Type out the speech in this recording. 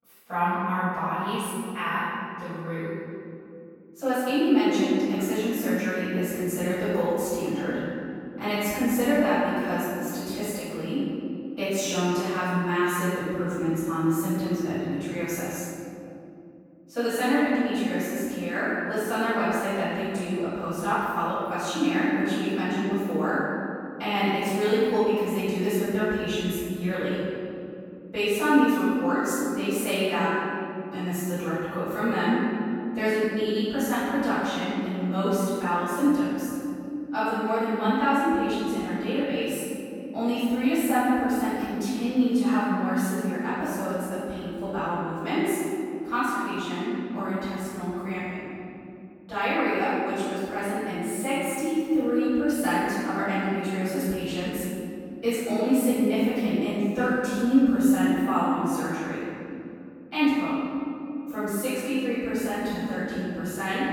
from our bodies at the root. So, as Amy mentioned, excision surgery is considered the gold standard. And it's considered that because statistically, it's shown to have massive improvements on the symptoms of endometriosis. So, the Center of Endometriosis Care lists on their website that they do a post op follow up questionnaire, which we've mentioned before. And it's really cool because they do this with their patients yearly. Based on these reports, they say that, and this is a direct quote from them. There's an 80 percent reduction in most bowel symptoms Of the more than 1,000 patients in our database, only three to seven percent continue to have more severe episodes of painful bowel movements, constipation, or intestinal cramping. Diarrhea, which was present in 63 percent of our endometriosis patients, is only significant in 13 percent following surgery end quote. From 63% to